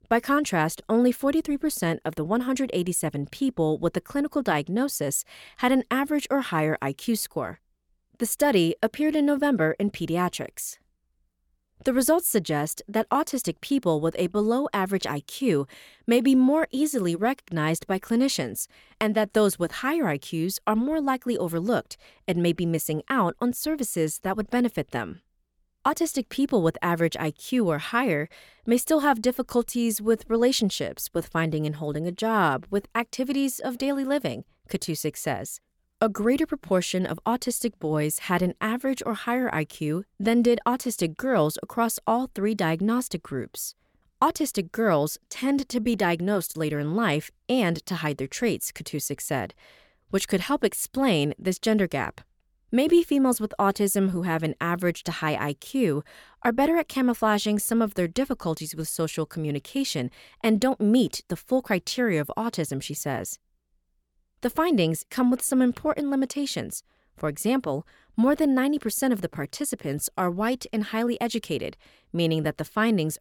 by contrast only 43% of the 187 people with the clinical diagnosis had an average or higher iq score the study appeared in November in Pediatrics. The results suggest that autistic people with a below average IQ may be more easily recognized by clinicians, and that those with higher IQs are more likely overlooked and may be missing out on services that would benefit them. Autistic people with average IQ or higher may still have difficulties with relationships, with finding and holding a job, with activities of daily living, Katusik says. A greater proportion of Autistic boys had an average or higher IQ than did Autistic girls across all three diagnostic groups. Autistic girls tend to be diagnosed later in life and to hide their traits, Katusik said, which could help explain this gender gap. Maybe females with autism who have an average to high IQ are better at camouflaging some of their difficulties with social communication and don't meet the full criteria of autism, she says. The findings come with some important limitations, for example, more than ninety percent of the participants are white and highly educated, meaning that the findings